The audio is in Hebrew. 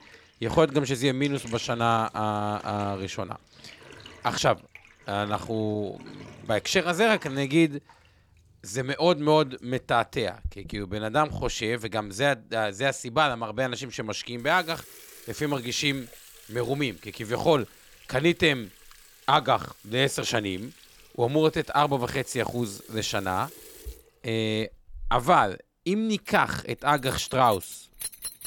יכול להיות גם שזה יהיה מינוס בשנה הראשונה. עכשיו, אנחנו, בהקשר הזה רק אני זה מאוד מאוד מתעתע, כי כאילו בן אדם חושב, וגם זה, זה הסיבה, להם הרבה אנשים שמשקיעים באג"ח לפעמים מרגישים מרומים, כי כביכול קניתם אג"ח לעשר שנים, הוא אמור לתת 4.5% לשנה, אבל אם ניקח את אגח שטראוס